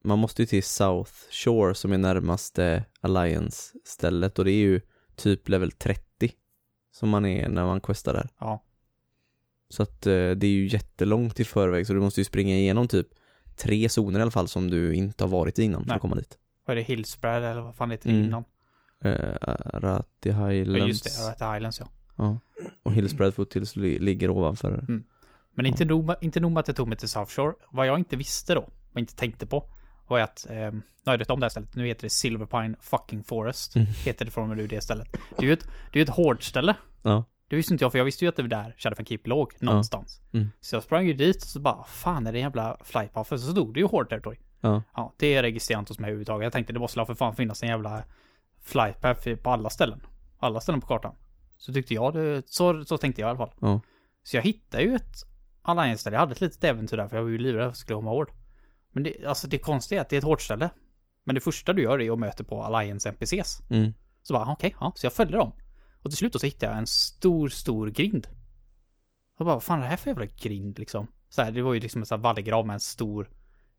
man måste ju till South Shore som är närmaste Alliance stället och det är ju typ level 30 som man är när man questar där. Ja. Så att det är ju jättelångt i förväg så du måste ju springa igenom typ tre zoner i alla fall som du inte har varit i innan för att komma dit. Vad är det, Hillspread eller vad fan heter det mm. innan? Uh, Rati Highlands. Ja, just det. Rati Highlands, ja. Ja. Och Hillspread li- ligger ovanför. Mm. Men ja. inte, nog, inte nog med att jag tog mig till Southshore. vad jag inte visste då, och inte tänkte på, var att, eh, nu har jag röjt om det här stället, nu heter det Silverpine-fucking-forest, mm. heter det från mig det stället. Det är ett det är ett ställe. Ja. Det visste inte jag, för jag visste ju att det var där Shadow Keep låg. Någonstans. Ja. Mm. Så jag sprang ju dit och så bara, fan är det en jävla för Så stod det ju hårt Territory. Ja. ja. det är jag inte hos mig Jag tänkte, det måste la för fan finnas en jävla flypaper på alla ställen. Alla ställen på kartan. Så tyckte jag så, så tänkte jag i alla fall. Ja. Så jag hittade ju ett Alliance ställe. Jag hade ett litet äventyr där, för jag var ju livrädd att jag hård. Men det konstiga alltså, är konstigt att det är ett hårt ställe. Men det första du gör är att möta på Alliance NPCs. Mm. Så bara, okej. Okay. Ja. Så jag följer dem. Och till slut så hittade jag en stor, stor grind. Jag bara, vad fan är det här för jävla grind liksom? Så här, det var ju liksom en såhär med en stor,